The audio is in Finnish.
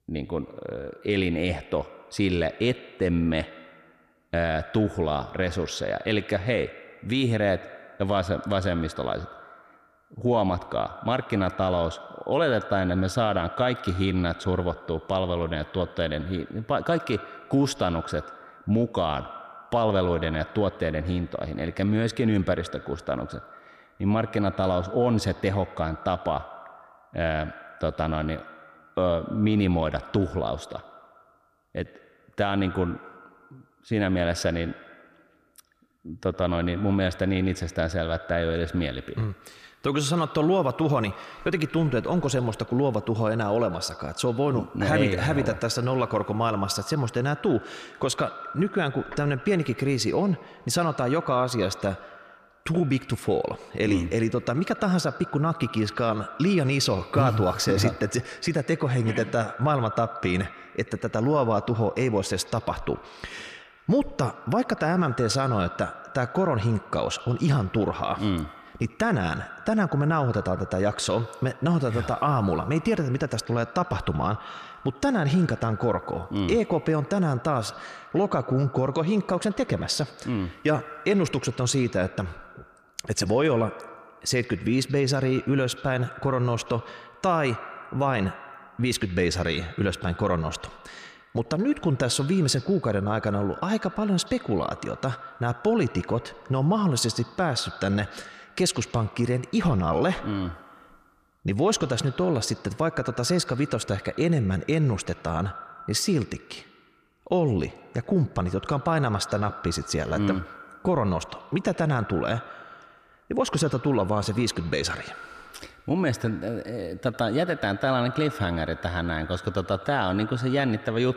niin kuin elinehto sille, ettemme tuhlaa resursseja. Eli hei, vihreät ja vasemmistolaiset huomatkaa, markkinatalous, oletetaan, että me saadaan kaikki hinnat survottua palveluiden ja tuotteiden, kaikki kustannukset mukaan palveluiden ja tuotteiden hintoihin, eli myöskin ympäristökustannukset, niin markkinatalous on se tehokkain tapa ää, tota noin, minimoida tuhlausta. Tämä on niin kun siinä mielessä... Niin Noin, niin mun mielestä niin itsestäänselvää, että tämä ei ole edes mielipide. Mm. Kun sä sanot, että luova tuho, niin jotenkin tuntuu, että onko semmoista kuin luova tuho enää olemassakaan. Että se on voinut no, hävitä, ei hävitä se tässä maailmassa, että semmoista ei enää tule. Koska nykyään, kun tämmöinen pienikin kriisi on, niin sanotaan joka asiasta too big to fall. Eli, mm. eli tota, mikä tahansa pikku on liian iso kaatuakseen mm. sitten, että se, sitä tekohengitettä maailman tappiin, että tätä luovaa tuhoa ei voi edes tapahtua. Mutta vaikka tämä MMT sanoo, että tämä koronhinkkaus on ihan turhaa, mm. niin tänään, tänään, kun me nauhoitetaan tätä jaksoa, me nauhoitetaan tätä aamulla, me ei tiedetä, mitä tästä tulee tapahtumaan, mutta tänään hinkataan korkoa. Mm. EKP on tänään taas lokakuun korkohinkkauksen tekemässä, mm. ja ennustukset on siitä, että, että se voi olla 75 beisaria ylöspäin koronosto tai vain 50 beisaria ylöspäin koronnosto. Mutta nyt kun tässä on viimeisen kuukauden aikana ollut aika paljon spekulaatiota, nämä politikot ne on mahdollisesti päässyt tänne keskuspankkireen ihon alle, mm. niin voisiko tässä nyt olla sitten, että vaikka tuota 75 ehkä enemmän ennustetaan, niin siltikin Olli ja kumppanit, jotka on painamassa sitä nappia siellä, että mm. koronosto, mitä tänään tulee, niin voisiko sieltä tulla vaan se 50 beisariin? Mun mielestä tota, jätetään tällainen cliffhanger tähän näin, koska tota, tämä on niin se jännittävä